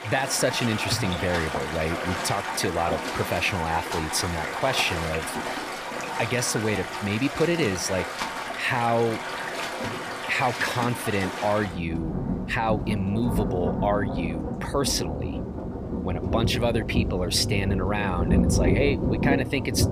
that's such an interesting variable right we talked to a lot of professional athletes in that question of i guess the way to maybe put it is like how how confident are you how immovable are you personally when a bunch of other people are standing around and it's like hey we kind of think it's